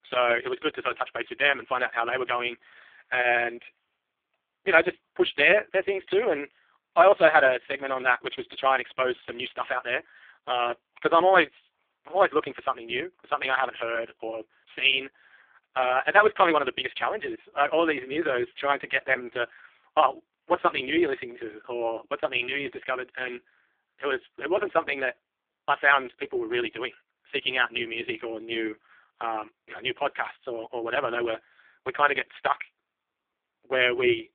So it was good to sort of touch base with them and find out how they were going. And you know, just push their their things too and I also had a segment on that, which was to try and expose some new stuff out there. Uh, Cause I'm always, I'm always looking for something new or something I haven't heard or seen. Uh, and that was probably one of the biggest challenges. Like all these musos trying to get them to, Oh, what's something new you're listening to or what's something new you've discovered. And it was, it wasn't something that, i found people were really doing seeking out new music or new um you know new podcasts or or whatever they were we kind of get stuck where we